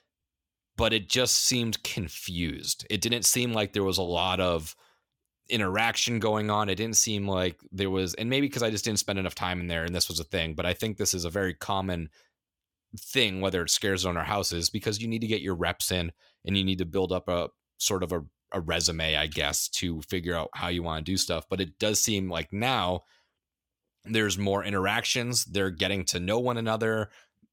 but it just seemed confused. It didn't seem like there was a lot of interaction going on. It didn't seem like there was, and maybe because I just didn't spend enough time in there and this was a thing, but I think this is a very common thing, whether it's scare zone it or houses, because you need to get your reps in and you need to build up a sort of a, a resume, I guess, to figure out how you want to do stuff. But it does seem like now there's more interactions, they're getting to know one another.